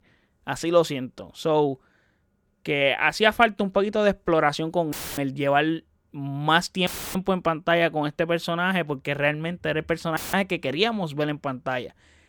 Así lo siento. So, que hacía falta un poquito de exploración con el llevar más tiempo en pantalla con este personaje porque realmente era el personaje que queríamos ver en pantalla